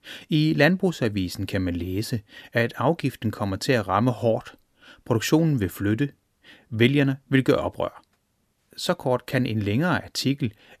I Landbrugsavisen kan man læse, at afgiften kommer til at ramme hårdt, produktionen vil flytte, vælgerne vil gøre oprør. Så kort kan en længere artikel